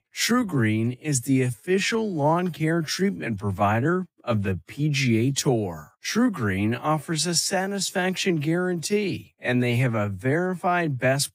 True green is the official lawn care treatment provider of the PGA Tour. True green offers a satisfaction guarantee, and they have a verified best